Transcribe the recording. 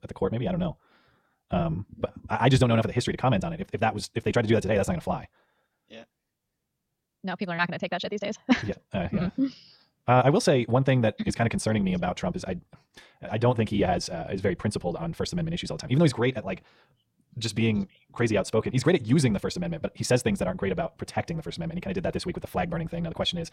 at the court. Maybe I don't know. Um, but I, I just don't know enough of the history to comment on it. If if that was if they tried to do that today, that's not going to fly. Yeah. No, people are not going to take that shit these days. yeah. Uh, yeah. Mm-hmm. Uh, I will say one thing that is kind of concerning me about Trump is I. I don't think he has uh, is very principled on first amendment issues all the time. Even though he's great at like just being crazy outspoken. He's great at using the first amendment, but he says things that aren't great about protecting the first amendment. And he kind of did that this week with the flag burning thing. Now the question is